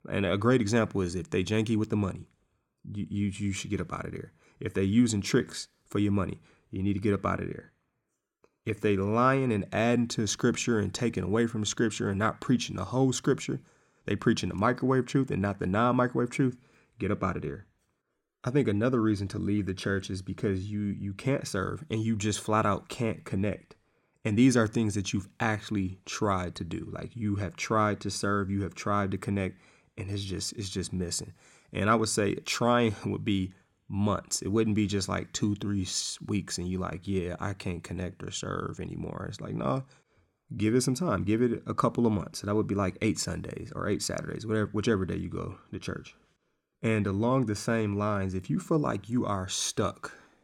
and a great example is if they janky with the money, you you, you should get up out of there. If they using tricks for your money, you need to get up out of there. If they lying and adding to scripture and taking away from scripture and not preaching the whole scripture, they preaching the microwave truth and not the non microwave truth. Get up out of there. I think another reason to leave the church is because you you can't serve and you just flat out can't connect. And these are things that you've actually tried to do. Like you have tried to serve, you have tried to connect, and it's just it's just missing. And I would say trying would be months. It wouldn't be just like two, three weeks, and you are like, yeah, I can't connect or serve anymore. It's like, no, nah, give it some time. Give it a couple of months, and so that would be like eight Sundays or eight Saturdays, whatever, whichever day you go to church. And along the same lines, if you feel like you are stuck